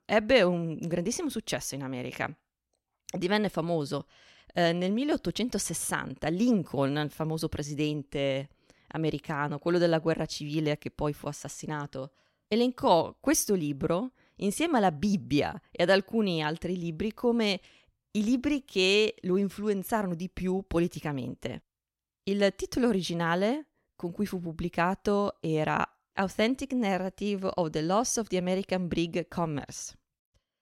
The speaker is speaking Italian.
ebbe un grandissimo successo in America divenne famoso eh, nel 1860 Lincoln il famoso presidente Americano, quello della guerra civile, che poi fu assassinato. Elencò questo libro insieme alla Bibbia e ad alcuni altri libri come i libri che lo influenzarono di più politicamente. Il titolo originale con cui fu pubblicato era Authentic Narrative of the Loss of the American Brig Commerce.